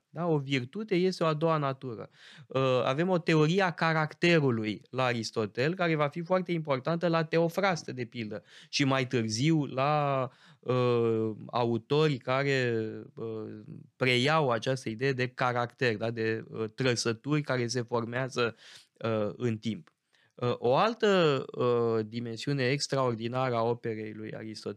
da? o virtute este o a doua natură. Uh, avem o teorie a caracterului la Aristotel care va fi foarte importantă la Teofraste, de pildă și mai târziu la uh, autori care uh, preiau această idee de caracter, da de uh, trăsături care se formează uh, în timp. O altă uh, dimensiune extraordinară a operei lui